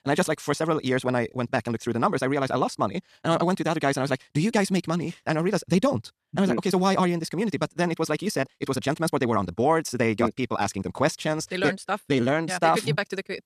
And I just like for several years, when I went back and looked through the numbers, I realized I lost money. And I, I went to the other guys and I was like, Do you guys make money? And I realized they don't. And I was like, okay, so why are you in this community? But then it was like you said, it was a gentleman's sport. They were on the boards. So they got mm. people asking them questions. They learned they, stuff. They learned yeah, stuff. They could give back to the